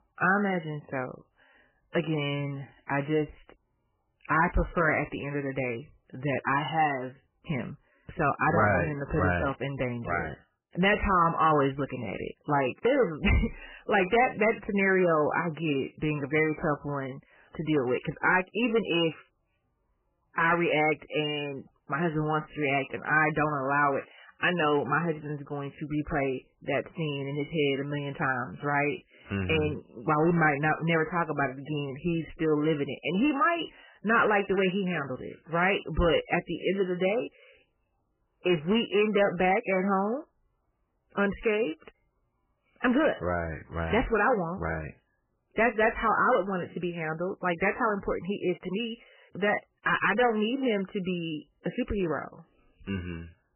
I imagine so. Again, I just, I prefer at the end of the day that I have him. So I don't right, want him to put right, himself in danger. Right. And that's how I'm always looking at it. Like there is like that that scenario, I get it, being a very tough one to deal with. Cause I even if I react and my husband wants to react and I don't allow it, I know my husband's going to replay that scene in his head a million times, right? Mm-hmm. And while we might not never talk about it again, he's still living it. And he might not like the way he handled it, right? But at the end of the day, if we end up back at home unscathed i'm good right right that's what i want right that's that's how i would want it to be handled like that's how important he is to me that i, I don't need him to be a superhero